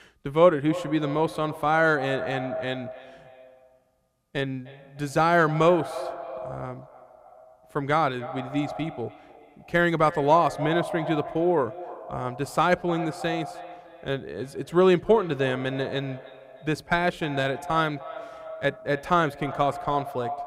devoted? Who should be the most on fire and and and, and desire most um, from God? Is with these people, caring about the lost, ministering to the poor, um, discipling the saints. It's really important to them, and and this passion that at time, at at times can cause conflict.